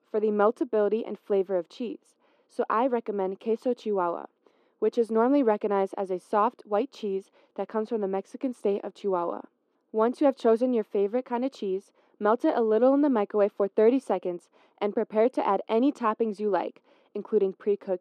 for the meltability and flavor of cheese. So I recommend queso chihuahua, which is normally recognized as a soft white cheese that comes from the Mexican state of Chihuahua. Once you have chosen your favorite kind of cheese, melt it a little in the microwave for 30 seconds and prepare to add any toppings you like, including pre